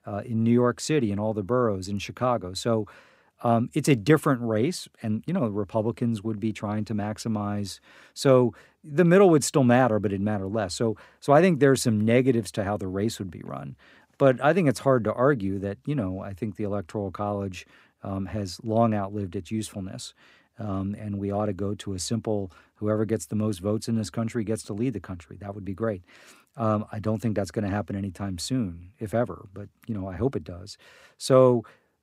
in New York City, in all the boroughs in Chicago. So um, it's a different race, and you know, Republicans would be trying to maximize. So. The middle would still matter, but it'd matter less. So, so I think there's some negatives to how the race would be run, but I think it's hard to argue that. You know, I think the Electoral College um, has long outlived its usefulness, um, and we ought to go to a simple: whoever gets the most votes in this country gets to lead the country. That would be great. Um, I don't think that's going to happen anytime soon, if ever. But you know, I hope it does. So